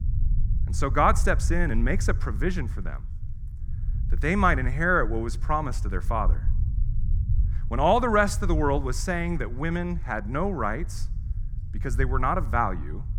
And so God steps in and makes a provision for them that they might inherit what was promised to their father. When all the rest of the world was saying that women had no rights because they were not of value,